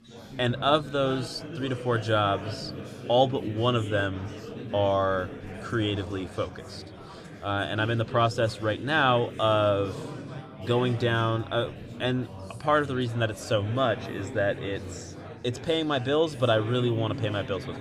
and of those three to four jobs, all but one of them are creatively focused. Uh, and I'm in the process right now of going down. Uh, and a part of the reason that it's so much is that it's it's paying my bills, but I really want to pay my bills